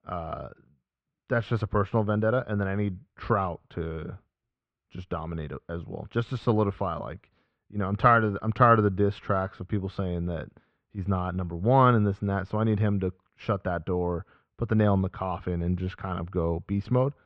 uh, that's just a personal vendetta and then I need trout to just dominate as well, just to solidify like you know, I'm tired of the, I'm tired of the diss tracks of people saying that he's not number one and this and that. So I need him to shut that door, put the nail in the coffin and just kind of go beast mode.